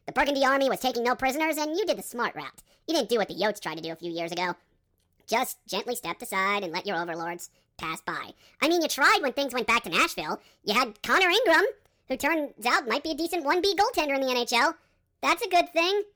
The Burgundy Army was taking no prisoners, and you did the smart route. You didn't do what the Yotes tried to do a few years ago. Just gently stepped aside and let your overlords pass by. I mean, you tried when things went back to Nashville. You had Connor Ingram, who turns out might be a decent 1B goaltender in the NHL. That's a good thing.